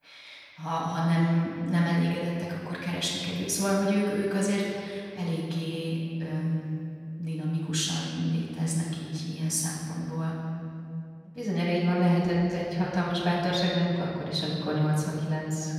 ha, ha nem, nem elégedettek, akkor keresnek egy Szóval, hogy ők, ők azért eléggé. Ö, Dinamikusan léteznek így, ilyen szempontból. Bizonyára így van lehetett egy hatalmas bátorság bennünk akkor is, amikor 89